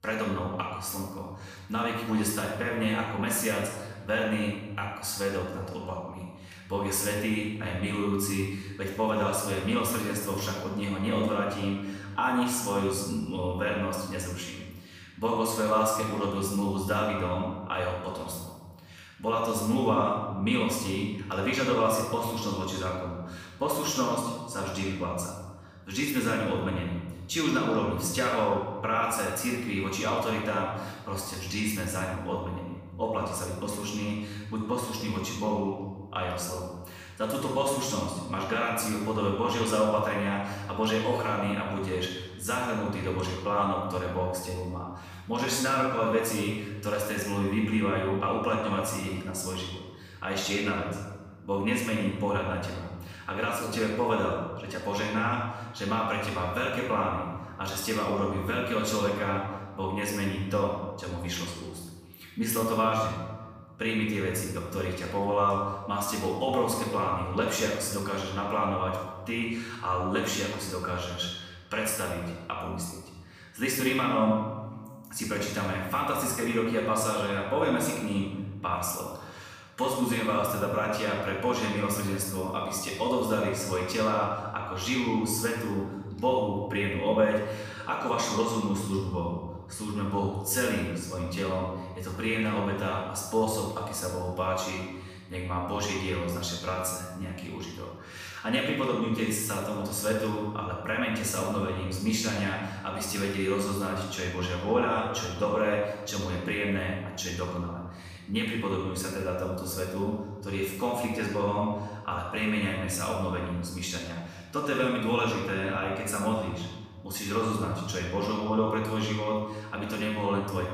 predo mnou ako slnko. Na veky bude stať pevne ako mesiac, verný ako svedok nad oblakmi. Boh je svetý a je milujúci, veď povedal svoje milosrdenstvo, však od neho neodvratím, ani svoju z... vernosť nezruším. Boh vo svojej láske urobil zmluvu s Dávidom a jeho potomstvom. Bola to zmluva milosti, ale vyžadovala si poslušnosť voči zákonu. Poslušnosť sa vždy vypláca vždy sme za ňu odmenení. Či už na úrovni vzťahov, práce, cirkvi, voči autoritám, proste vždy sme za ňu odmenení. Oplatí sa byť poslušný, buď poslušný voči Bohu aj Jeho slovu. Za túto poslušnosť máš garanciu v podobe Božieho zaopatrenia a Božej ochrany a budeš zahrnutý do Božích plánov, ktoré Boh s tebou má. Môžeš si nárokovať veci, ktoré z tej zmluvy vyplývajú a uplatňovať si ich na svoj život. A ešte jedna vec. Boh nezmení pohľad na teba. Ak raz o tebe povedal, že ťa požehná, že má pre teba veľké plány a že z teba urobí veľkého človeka, Boh nezmení to, čo mu vyšlo z úst. Myslel to vážne. Príjmi tie veci, do ktorých ťa povolal. Má s tebou obrovské plány, lepšie ako si dokážeš naplánovať ty a lepšie ako si dokážeš predstaviť a pomyslieť. Z listu Rímanom si prečítame fantastické výroky a pasáže a povieme si k ním pár slov. Pozbudzujem vás teda, bratia, pre Božie milosrdenstvo, aby ste odovzdali svoje tela ako živú, svetú, Bohu príjemnú obeď, ako vašu rozumnú službu Bohu slúžme Bohu celým svojim telom, je to príjemná obeta a spôsob, aký sa Bohu páči, nech má Božie dielo z našej práce nejaký úžitok. A nepripodobňujte sa tomuto svetu, ale premente sa obnovením zmyšľania, aby ste vedeli rozoznať, čo je Božia vôľa, čo je dobré, čo mu je príjemné a čo je dokonalé. Nepripodobňuj sa teda tomuto svetu, ktorý je v konflikte s Bohom, ale premenajme sa obnovením zmyšľania. Toto je veľmi dôležité, aj keď sa modlíš musíš rozoznať, čo je Božou vôľou pre tvoj život, aby to nebolo len tvoje